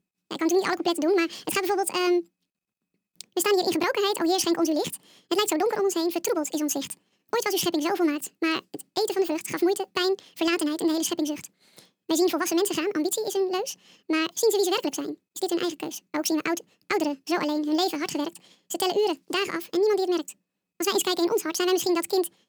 Ja, ik kan natuurlijk niet alle coupletten doen, maar het gaat bijvoorbeeld: um... we staan hier in gebrokenheid. O, Heer, schenk ons uw licht. Het lijkt zo donker om ons heen. Vertroebeld is ons zicht. Ooit was uw schepping zo volmaakt, maar het eten van de vrucht gaf moeite, pijn, verlatenheid en de hele schepping zucht. Wij zien volwassen mensen gaan. Ambitie is hun leus, maar zien ze wie ze werkelijk zijn? Is dit hun eigen keus? Ook zien we oud. Ouderen zo alleen hun leven hard gewerkt. Ze tellen uren, dagen af en niemand die het merkt. Als wij eens kijken in ons hart, zijn wij misschien dat kind,